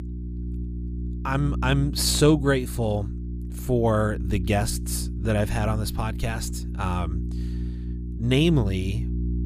i'm I'm so grateful. For the guests that I've had on this podcast, um, namely